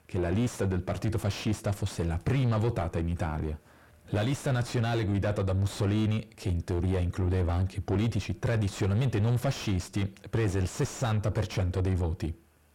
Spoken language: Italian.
che la lista del partito fascista fosse la prima votata in Italia. La lista nazionale guidata da Mussolini, che in teoria includeva anche politici tradizionalmente non fascisti, prese il 60% dei voti,